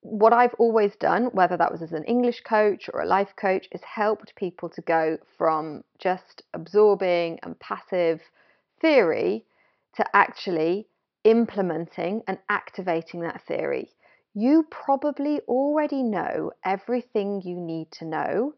what I've always done, whether that was as an English coach or a life coach, is helped people to go from just absorbing and passive theory to actually implementing and activating that theory. You probably already know everything you need to know